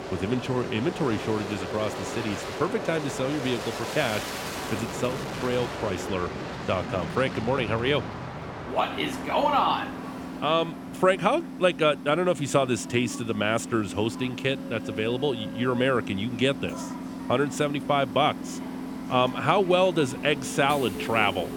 With inventory shortages across the city, it's the perfect time to sell your vehicle for cash. Visit SouthTrailChrysler.com. Frank, good morning. How are you? what is going on um, frank how like uh, i don't know if you saw this taste of the masters hosting kit that's available you're american you can get this 175 bucks um how well does egg salad travel